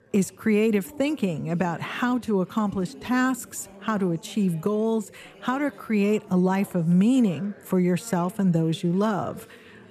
is creative thinking about how to accomplish tasks, how to achieve goals, how to create a life of meaning for yourself and those you love.